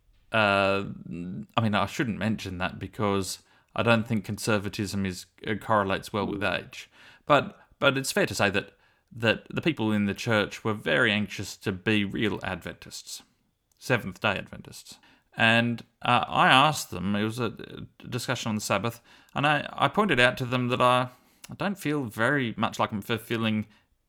Uh, I mean I shouldn't mention that because I don't think conservatism is correlates well with age but but it's fair to say that that the people in the church were very anxious to be real Adventists Seventh Day Adventists and uh, I asked them it was a discussion on the Sabbath and I, I pointed out to them that I, I don't feel very much like I'm fulfilling